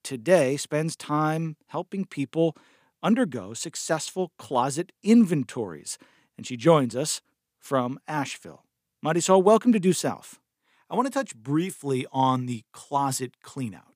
today spends time helping people undergo successful closet inventories. And she joins us from Asheville, Marisol. Welcome to Do South. I want to touch briefly on the closet